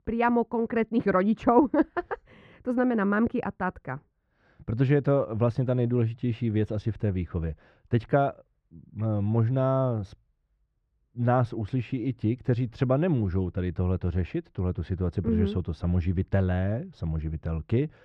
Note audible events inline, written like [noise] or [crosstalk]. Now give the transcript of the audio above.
priamo konkrétných rodičů. [laughs] to znamená mamky a tatka. Protože je to vlastně ta nejdůležitější věc asi v té výchově. Teďka možná nás uslyší i ti, kteří třeba nemůžou tady tohleto řešit, tuhleto situaci, mm-hmm. protože jsou to samoživitelé, samoživitelky.